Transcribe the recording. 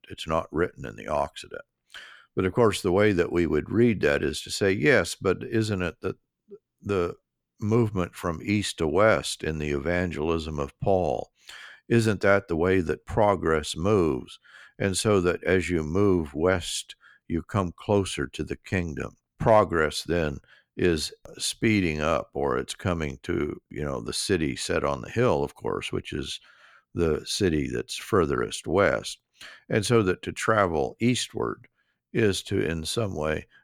It's not written in the Occident. But of course, the way that we would read that is to say, yes, but isn't it that the movement from East to West in the evangelism of Paul, isn't that the way that progress moves? And so that as you move West, you come closer to the kingdom. progress, then, is speeding up or it's coming to, you know, the city set on the hill, of course, which is the city that's furthest west. and so that to travel eastward is to, in some way,